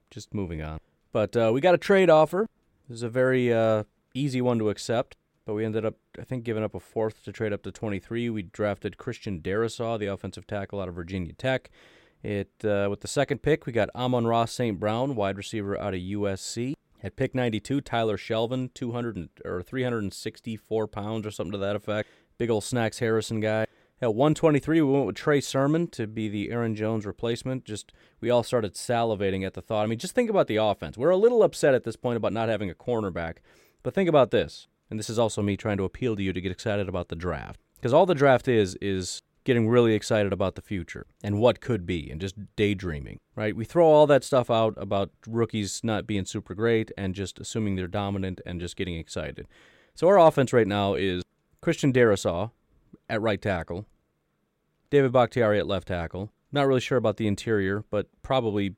just moving on. But uh, we got a trade offer. This is a very uh, easy one to accept. But we ended up, I think, giving up a fourth to trade up to twenty-three. We drafted Christian Dariusaw, the offensive tackle out of Virginia Tech. It uh, with the second pick, we got Amon Ross St. Brown, wide receiver out of USC. At pick ninety-two, Tyler Shelvin, two hundred or three hundred and sixty-four pounds or something to that effect, big old snacks Harrison guy. At one twenty-three, we went with Trey Sermon to be the Aaron Jones replacement. Just we all started salivating at the thought. I mean, just think about the offense. We're a little upset at this point about not having a cornerback, but think about this. And this is also me trying to appeal to you to get excited about the draft. Because all the draft is, is getting really excited about the future and what could be and just daydreaming, right? We throw all that stuff out about rookies not being super great and just assuming they're dominant and just getting excited. So our offense right now is Christian Derisaw at right tackle, David Bakhtiari at left tackle. Not really sure about the interior, but probably